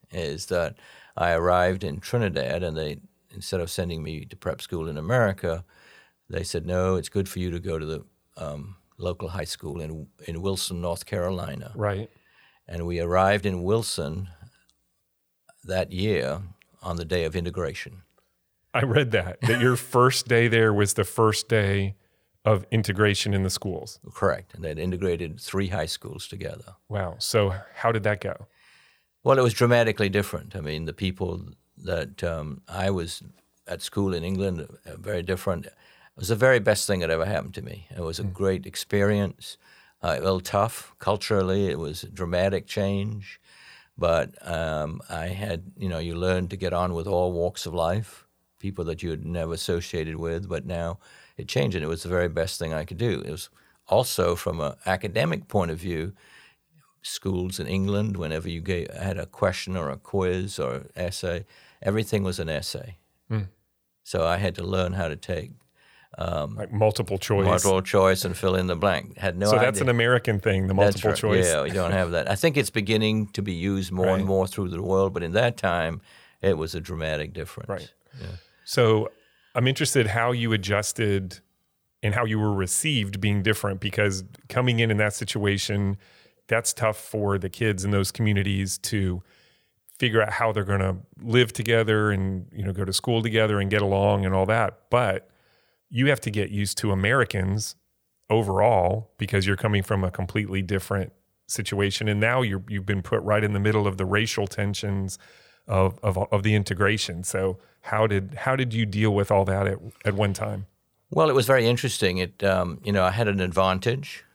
is that i arrived in trinidad and they instead of sending me to prep school in america they said no it's good for you to go to the um, local high school in, in wilson north carolina right and we arrived in wilson that year on the day of integration i read that that your first day there was the first day of integration in the schools. Correct. And they'd integrated three high schools together. Wow. So how did that go? Well, it was dramatically different. I mean, the people that um, I was at school in England, are very different. It was the very best thing that ever happened to me. It was a great experience. A uh, little tough culturally. It was a dramatic change. But um, I had, you know, you learn to get on with all walks of life. People that you had never associated with, but now it changed, and it was the very best thing I could do. It was also from an academic point of view. Schools in England, whenever you gave, had a question or a quiz or essay, everything was an essay. Mm. So I had to learn how to take um, like multiple choice, multiple choice, and fill in the blank. Had no. So that's idea. an American thing. The multiple right. choice. Yeah, you don't have that. I think it's beginning to be used more right. and more through the world. But in that time, it was a dramatic difference. Right. Yeah. So, I'm interested how you adjusted, and how you were received being different. Because coming in in that situation, that's tough for the kids in those communities to figure out how they're going to live together and you know go to school together and get along and all that. But you have to get used to Americans overall because you're coming from a completely different situation, and now you're, you've been put right in the middle of the racial tensions of of, of the integration. So how did how did you deal with all that at, at one time well it was very interesting it um, you know i had an advantage